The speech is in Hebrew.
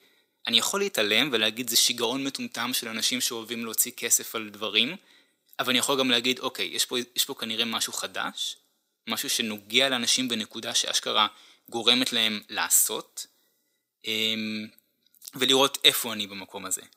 אני יכול להתעלם ולהגיד זה שיגרון מטומטם של אנשים שאוהבים להוציא כסף על דברים, אבל אני יכול גם להגיד, אוקיי, יש פה, יש פה כנראה משהו חדש? משהו שנוגע לאנשים בנקודה שאשכרה גורמת להם לעשות, ולראות איפה אני במקום הזה.